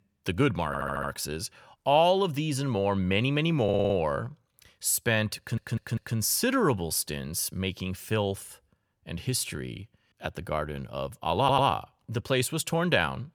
the good Marxes, all of these and more, many, many more. Spent considerable stints making filth and history at the Garden of Allah. The place was torn down